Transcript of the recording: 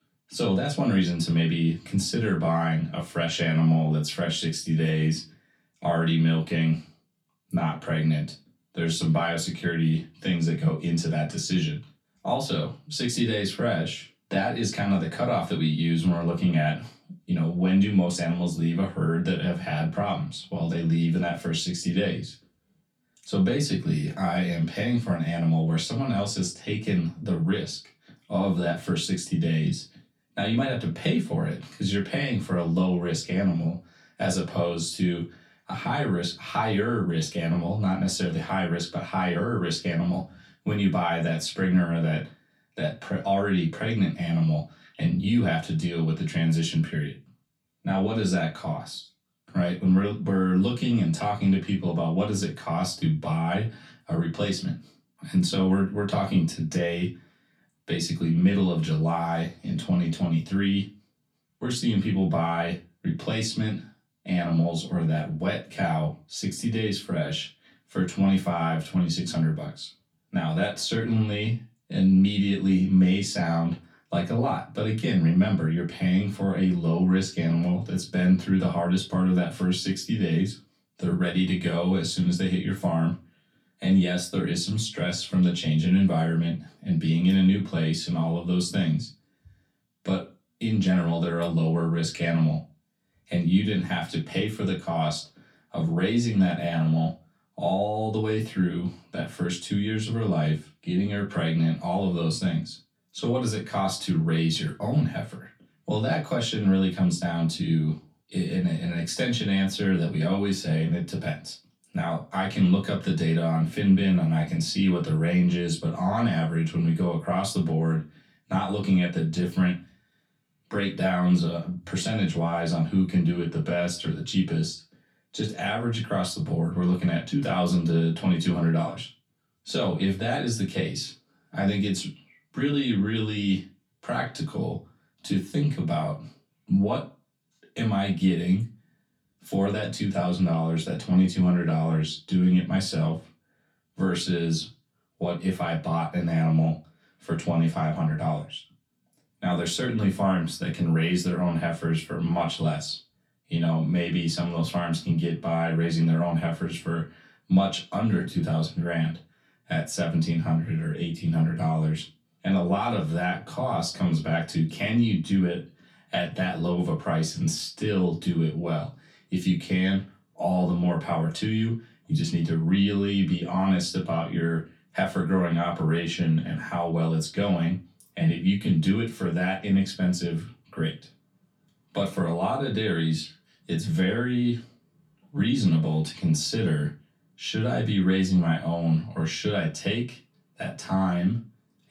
So that's one reason to maybe consider buying a fresh animal that's fresh 60 days, already milking, not pregnant. There's some biosecurity things that go into that decision. Also, 60 days fresh, that is kind of the cutoff that we use when we're looking at, you know, when do most animals leave a herd that have had problems? Well, they leave in that first 60 days. So basically, I am paying for an animal where someone else has taken the risk of that first 60 days. Now you might have to pay for it because you're paying for a low risk animal as opposed to a high risk, higher risk animal, not necessarily high risk, but higher risk animal. When you buy that Springer or that, that pre- already pregnant animal and you have to deal with the transition period. Now, what does that cost? Right? When we're, we're looking and talking to people about what does it cost to buy a replacement? And so we're, we're talking today, basically middle of July in 2023, we're seeing people buy replacement animals or that wet cow 60 days fresh for 25, 2600 bucks. Now, that certainly immediately may sound like a lot. But again, remember, you're paying for a low risk animal that's been through the hardest part of that first 60 days. They're ready to go as soon as they hit your farm. And yes, there is some stress from the change in environment and being in a new place and all of those things. But in general, they're a lower risk animal. And you didn't have to pay for the cost of raising that animal. All the way through that first two years of her life, getting her pregnant, all of those things. So, what does it cost to raise your own heifer? Well, that question really comes down to in a, in an extension answer that we always say, and it depends. Now, I can look up the data on Finbin and I can see what the range is, but on average, when we go across the board, not looking at the different breakdowns uh, percentage wise on who can do it the best or the cheapest. Just average across the board, we're looking at $2,000 to $2,200. So, if that is the case, I think it's really, really practical to think about what am I getting for that $2,000, that $2,200 doing it myself, versus what if I bought an animal for $2,500? Now, there's certainly farms that can raise their own heifers for much less. You know, maybe some of those farms can get by raising their own heifers for much under 2000 grand, at $1,700 or $1,800. And a lot of that cost comes back to can you do it at that low of a price and still do it well? If you can, all the more power to you. You just need to really be honest about your heifer growing operation and how well it's going. And if you can do it for that inexpensive, great. But for a lot of dairies, it's very reasonable to consider should I be raising my own or should I take that time